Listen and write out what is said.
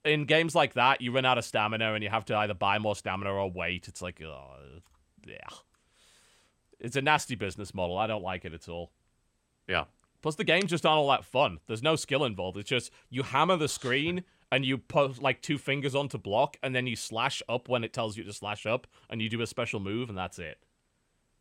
in games like that, you run out of stamina and you have to either buy more stamina or wait. It's like oh, yeah. It's a nasty business model. I don't like it at all. Yeah. Plus the games just aren't all that fun. There's no skill involved. It's just you hammer the screen. And you put like two fingers on to block, and then you slash up when it tells you to slash up, and you do a special move, and that's it.